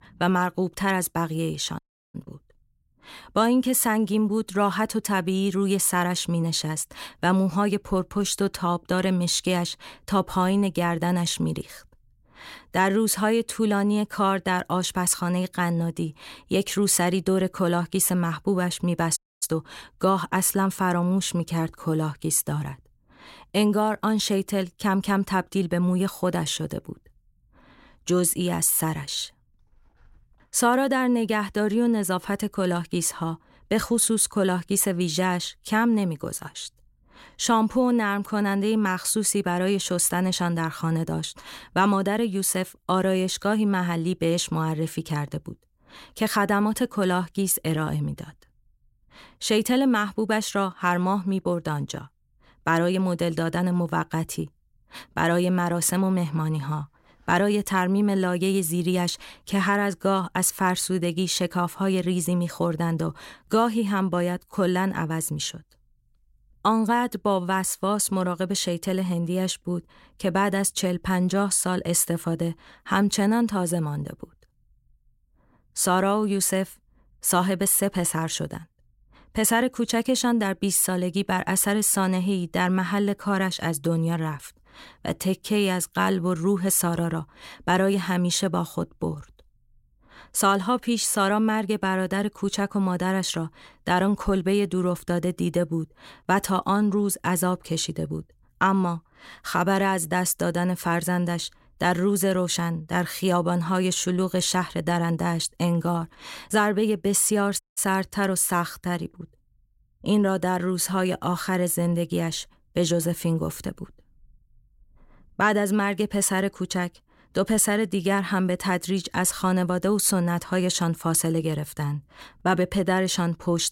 و مرقوبتر از بقیه ایشان بود. با اینکه سنگین بود راحت و طبیعی روی سرش می نشست و موهای پرپشت و تابدار مشکیش تا پایین گردنش می ریخت. در روزهای طولانی کار در آشپزخانه قنادی یک روسری دور کلاهگیس محبوبش می بست و گاه اصلا فراموش می کرد کلاهگیس دارد انگار آن شیطل کم کم تبدیل به موی خودش شده بود جزئی از سرش سارا در نگهداری و نظافت کلاهگیسها ها به خصوص کلاهگیس ویژش کم نمیگذاشت. شامپو و نرم کننده مخصوصی برای شستنشان در خانه داشت و مادر یوسف آرایشگاهی محلی بهش معرفی کرده بود که خدمات کلاهگیس ارائه میداد. داد. شیطل محبوبش را هر ماه می آنجا برای مدل دادن موقتی برای مراسم و مهمانی ها برای ترمیم لایه زیریش که هر از گاه از فرسودگی شکافهای ریزی میخوردند و گاهی هم باید کلا عوض می شد. آنقدر با وسواس مراقب شیطل هندیش بود که بعد از چل پنجاه سال استفاده همچنان تازه مانده بود. سارا و یوسف صاحب سه پسر شدند. پسر کوچکشان در 20 سالگی بر اثر سانهی در محل کارش از دنیا رفت. و تکه ای از قلب و روح سارا را برای همیشه با خود برد. سالها پیش سارا مرگ برادر کوچک و مادرش را در آن کلبه دور افتاده دیده بود و تا آن روز عذاب کشیده بود. اما خبر از دست دادن فرزندش در روز روشن در خیابانهای شلوغ شهر درندشت انگار ضربه بسیار سردتر و سختتری بود. این را در روزهای آخر زندگیش به جوزفین گفته بود. بعد از مرگ پسر کوچک دو پسر دیگر هم به تدریج از خانواده و سنتهایشان فاصله گرفتند و به پدرشان